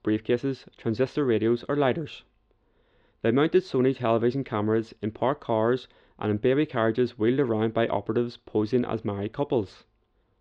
briefcases, transistor radios, or lighters. They mounted Sony television cameras in parked cars. And in baby carriages wheeled around by operatives posing as married couples.